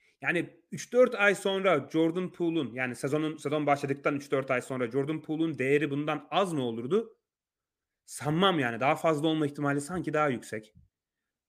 yani 3-4 ay sonra Jordan Poole'un yani sezonun sezon başladıktan 3-4 ay sonra Jordan Poole'un değeri bundan az mı olurdu? Sanmam yani. Daha fazla olma ihtimali sanki daha yüksek